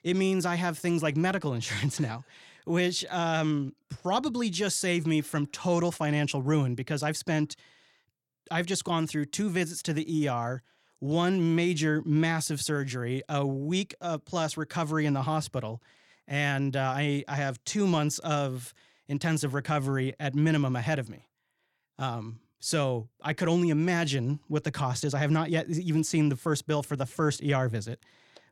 It means I have things like medical insurance now, which um, probably just saved me from total financial ruin because I've spent, I've just gone through two visits to the ER, one major, massive surgery, a week plus recovery in the hospital. And uh, I, I have two months of intensive recovery at minimum ahead of me. Um, so I could only imagine what the cost is. I have not yet even seen the first bill for the first ER visit